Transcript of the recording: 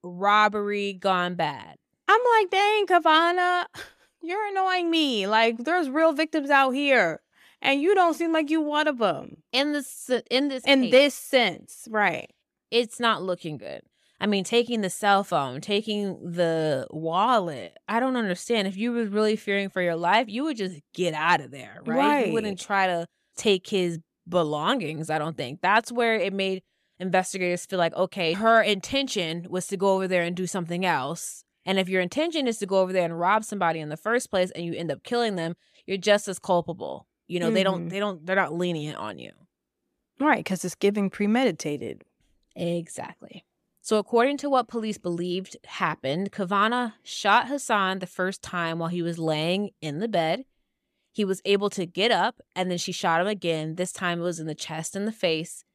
robbery gone bad. I'm like, dang, Kavana, you're annoying me. Like, there's real victims out here, and you don't seem like you one of them. In this, in this, in case, this sense, right? It's not looking good. I mean, taking the cell phone, taking the wallet. I don't understand. If you were really fearing for your life, you would just get out of there, right? right. You wouldn't try to take his belongings. I don't think that's where it made investigators feel like, okay, her intention was to go over there and do something else. And if your intention is to go over there and rob somebody in the first place and you end up killing them, you're just as culpable. You know, mm-hmm. they don't, they don't, they're not lenient on you. Right. Cause it's giving premeditated. Exactly. So, according to what police believed happened, Kavana shot Hassan the first time while he was laying in the bed. He was able to get up and then she shot him again. This time it was in the chest and the face.